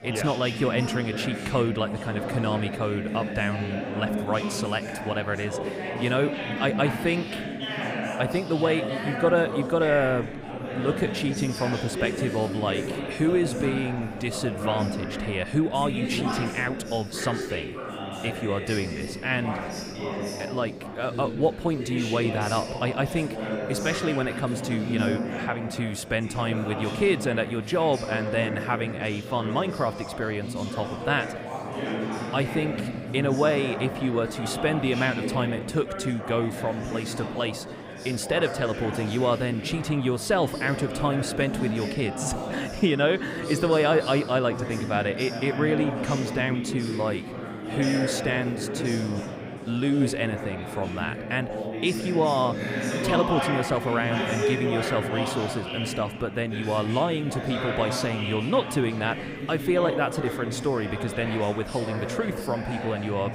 it's yeah. not like you're entering a cheat code like the kind of konami code up down left right select whatever it is you know I, I think i think the way you've got to you've got to look at cheating from the perspective of like who is being disadvantaged here who are you cheating out of something if you are doing this and like uh, at what point do you weigh that up I-, I think especially when it comes to you know having to spend time with your kids and at your job and then having a fun minecraft experience on top of that i think in a way if you were to spend the amount of time it took to go from place to place instead of teleporting you are then cheating yourself out of time spent with your kids you know is the way I-, I i like to think about it. it it really comes down to like who stands to lose anything from that. And if you are teleporting yourself around and giving yourself resources and stuff but then you are lying to people by saying you're not doing that, I feel like that's a different story because then you are withholding the truth from people and you are